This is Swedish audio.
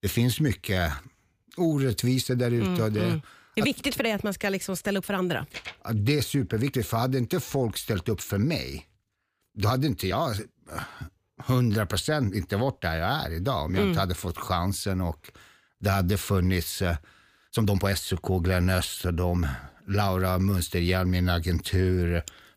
Det finns mycket orättvisor där ute. Det. Mm, mm. det är viktigt att, för dig att man ska liksom ställa upp för andra. Det är superviktigt, för hade inte folk ställt upp för mig, då hade inte jag hundra procent inte varit där jag är idag. Om jag mm. inte hade fått chansen och det hade funnits, som de på SOK, Glenn de Laura Munsterhjelm, min agentur,